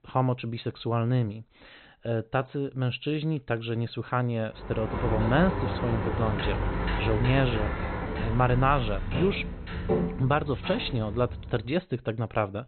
homo- czy biseksualnymi. Tacy mężczyźni, także niesłychanie stereotypowo męscy w swoim wyglądzie, żołnierze, marynarze, już bardzo wcześnie, od lat 40. tak naprawdę,